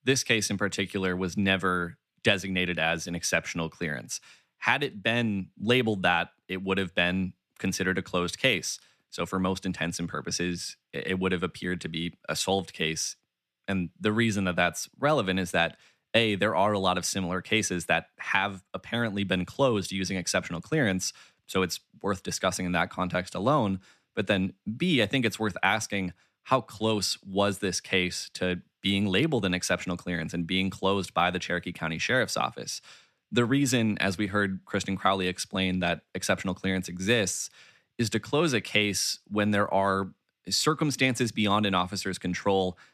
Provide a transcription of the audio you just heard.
this case in particular was never designated as an exceptional clearance. Had it been labeled that, it would have been considered a closed case. So, for most intents and purposes, it would have appeared to be a solved case. And the reason that that's relevant is that, A, there are a lot of similar cases that have apparently been closed using exceptional clearance. So it's worth discussing in that context alone. But then, B, I think it's worth asking how close was this case to being labeled an exceptional clearance and being closed by the Cherokee County Sheriff's Office? The reason, as we heard Kristen Crowley explain, that exceptional clearance exists is to close a case when there are circumstances beyond an officer's control.